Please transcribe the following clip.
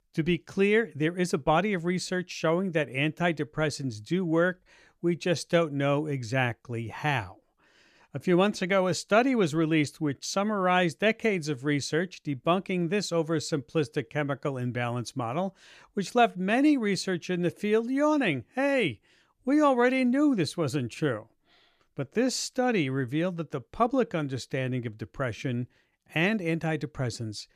To be clear, there is a body of research showing that antidepressants do work, we just don't know exactly how. A few months ago, a study was released which summarized decades of research debunking this oversimplistic chemical imbalance model, which left many researchers in the field yawning. Hey, we already knew this wasn't true. But this study revealed that the public understanding of depression. And antidepressants